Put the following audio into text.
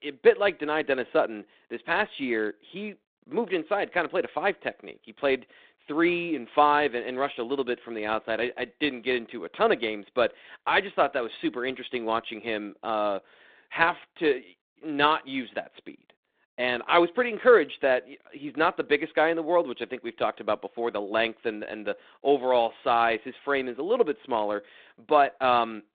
a bit like denied Dennis Sutton this past year. He moved inside, kind of played a five technique. He played three and five, and, and rushed a little bit from the outside. I, I didn't get into a ton of games, but I just thought that was super interesting watching him uh, have to not use that speed. And I was pretty encouraged that he's not the biggest guy in the world, which I think we've talked about before—the length and, and the overall size. His frame is a little bit smaller, but um,